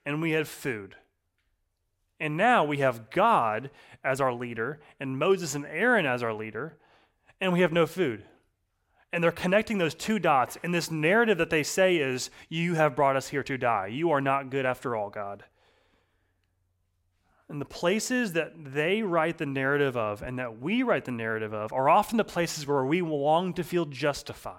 and we had food and now we have god as our leader and moses and aaron as our leader and we have no food and they're connecting those two dots in this narrative that they say is you have brought us here to die you are not good after all god and the places that they write the narrative of and that we write the narrative of are often the places where we long to feel